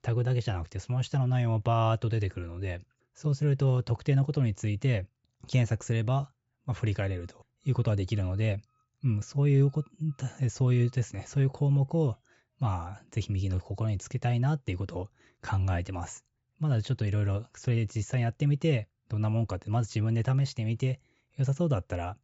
タグだけじゃなくて、その下の内容もバーッと出てくるので、そうすると、特定のことについて、検索すれば、振り返れるということはできるので、うん、そういうこと、そういうですね、そういう項目を、まあ、ぜひ右の心につけたいなっていうことを考えてます。まだちょっといろいろ、それで実際やってみて、どんなもんかって、まず自分で試してみて、良さそうだったら、